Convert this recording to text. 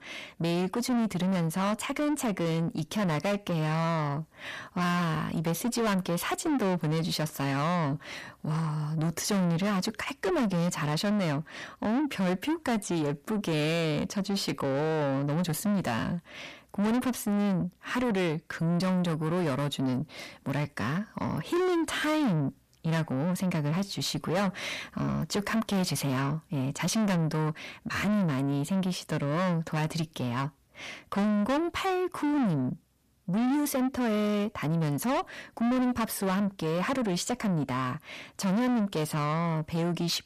매일 꾸준히 들으면서 차근차근 익혀나갈게요. 와, 이 메시지와 함께 사진도 보내주셨어요. 와, 노트 정리를 아주 깔끔하게 잘하셨네요. 어, 별표까지 예쁘게 쳐주시고 너무 좋습니다. 굿모닝 팝스는 하루를 긍정적으로 열어주는 뭐랄까 힐링 어, 타임이라고 생각을 해주시고요 어쭉 함께해주세요 예, 자신감도 많이 많이 생기시도록 도와드릴게요 0089님 물류센터에 다니면서 굿모닝 팝스와 함께 하루를 시작합니다. 정연님께서 배우기